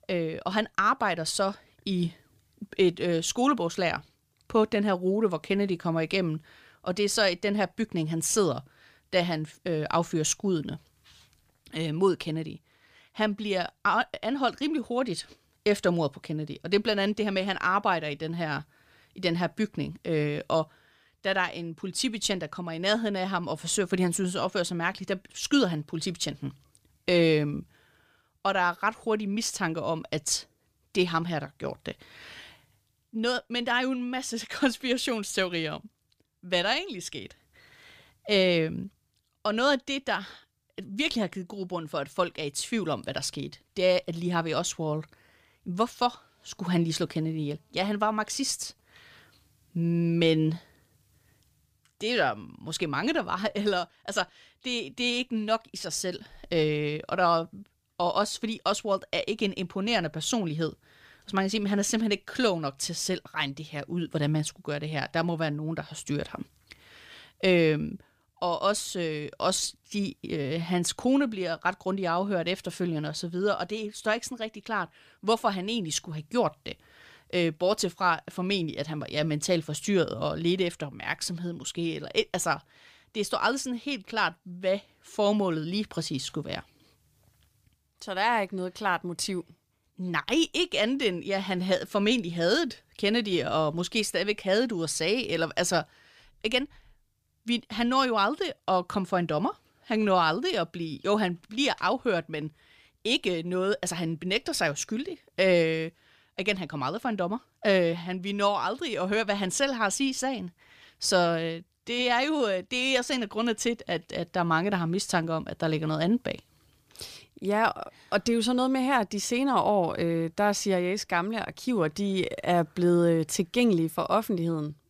Øh, Og han arbejder så i et øh, skolebogslager på den her rute, hvor Kennedy kommer igennem, og det er så i den her bygning, han sidder, da han øh, affyrer skuddene øh, mod Kennedy. Han bliver anholdt rimelig hurtigt efter mordet på Kennedy, og det er blandt andet det her med, at han arbejder i den her, i den her bygning, øh, og da der er en politibetjent, der kommer i nærheden af ham og forsøger, fordi han synes, at opfører sig mærkeligt, der skyder han politibetjenten. Øhm, og der er ret hurtige mistanke om, at det er ham her, der har gjort det. Noget, men der er jo en masse konspirationsteorier om, hvad der egentlig skete. sket. Øhm, og noget af det, der virkelig har givet god for, at folk er i tvivl om, hvad der er sket, det er, at lige har vi Oswald. Hvorfor skulle han lige slå Kennedy ihjel? Ja, han var marxist. Men det er der måske mange, der var, eller? Altså, det, det er ikke nok i sig selv. Øh, og, der, og også fordi Oswald er ikke en imponerende personlighed. Så man kan sige, at han er simpelthen ikke klog nok til at selv regne det her ud, hvordan man skulle gøre det her. Der må være nogen, der har styrt ham. Øh, og også, øh, også de, øh, hans kone bliver ret grundigt afhørt efterfølgende osv., og, og det står ikke sådan rigtig klart, hvorfor han egentlig skulle have gjort det. Øh, bort bortset fra formentlig, at han var ja, mentalt forstyrret og lidt efter opmærksomhed måske. Eller, et, altså, det står aldrig sådan helt klart, hvad formålet lige præcis skulle være. Så der er ikke noget klart motiv? Nej, ikke andet end, ja, han havde, formentlig havde det, Kennedy, og måske stadigvæk havde du at sige. Eller, altså, igen, vi, han når jo aldrig at komme for en dommer. Han når aldrig at blive... Jo, han bliver afhørt, men ikke noget... Altså, han benægter sig jo skyldig. Øh, igen, han kommer aldrig for en dommer. Uh, han vi når aldrig at høre, hvad han selv har at sige i sagen. Så uh, det er jo det er også en af grundene til, at, at der er mange, der har mistanke om, at der ligger noget andet bag. Ja, og det er jo så noget med her, at de senere år, uh, der siger jeg, gamle arkiver de er blevet uh, tilgængelige for offentligheden.